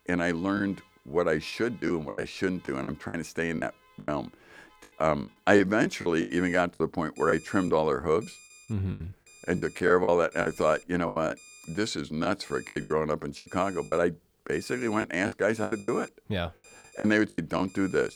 and I learned what I should do and what I shouldn't do. And I'm trying to stay in that realm. Um, I eventually even got to the point where I trimmed all their hooves mm-hmm. and took care of all that. And I thought, you know what? This is nuts for a kid growing up in Chicago. But I basically went and asked guys how to do it. Yeah, And they would say, don't do this,